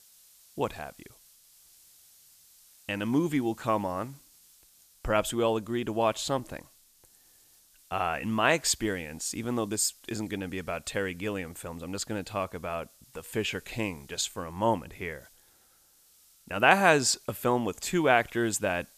what have you. And a movie will come on. Perhaps we all agree to watch something. Uh, in my experience, even though this isn't going to be about Terry Gilliam films, I'm just going to talk about The Fisher King just for a moment here. Now, that has a film with two actors that,